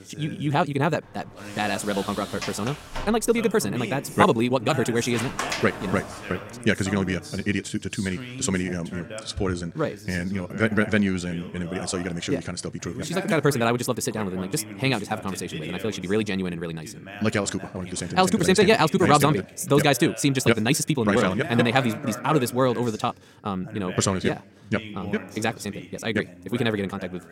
you you have you can have that that badass rebel punk rock per- persona and like still be a good person and like that's probably right. what got her to where she is now right you know right right yeah because you can only be a, an idiot to, to too many to so many um you know supporters and right and you know ven- re- venues and and everybody and so you got to make sure yeah. you kind of still be true yeah. she's like the yeah. kind of person that i would just love to sit down with and like just hang out and just have a conversation with and i feel like she'd be really genuine and really nice and like alice cooper i wanted to do the same thing alice same cooper same thing yeah alice cooper rob zombie those yep. guys too seem just like yep. the nicest people in Brian the world yep. and yep. then they have these these out of this world over the top um you know personas yeah yep, um, yep. exactly same thing yes i agree yep. If we can ever get in contact with